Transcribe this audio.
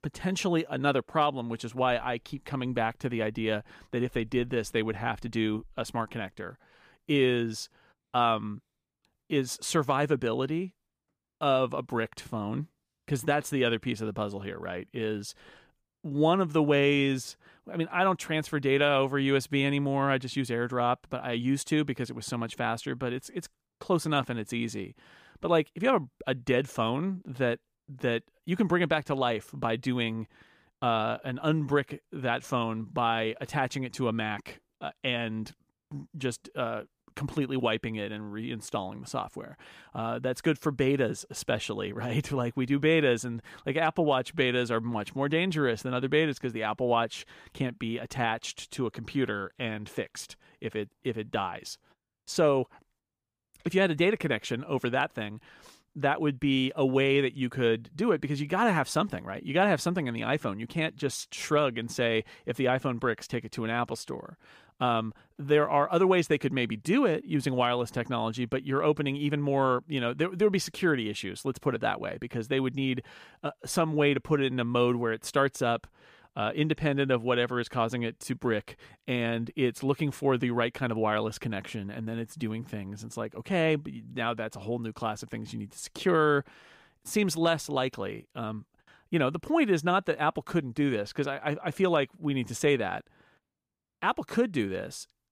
potentially another problem, which is why I keep coming back to the idea that if they did this, they would have to do a smart connector. Is um, is survivability? Of a bricked phone, because that's the other piece of the puzzle here, right? Is one of the ways. I mean, I don't transfer data over USB anymore. I just use AirDrop, but I used to because it was so much faster. But it's it's close enough and it's easy. But like, if you have a, a dead phone that that you can bring it back to life by doing uh, an unbrick that phone by attaching it to a Mac and just. Uh, completely wiping it and reinstalling the software uh, that's good for betas especially right like we do betas and like apple watch betas are much more dangerous than other betas because the apple watch can't be attached to a computer and fixed if it if it dies so if you had a data connection over that thing that would be a way that you could do it because you got to have something, right? You got to have something in the iPhone. You can't just shrug and say if the iPhone bricks, take it to an Apple store. Um, there are other ways they could maybe do it using wireless technology, but you're opening even more. You know, there there would be security issues. Let's put it that way because they would need uh, some way to put it in a mode where it starts up. Uh, independent of whatever is causing it to brick and it's looking for the right kind of wireless connection and then it's doing things it's like okay but now that's a whole new class of things you need to secure seems less likely um, you know the point is not that apple couldn't do this because I, I, I feel like we need to say that apple could do this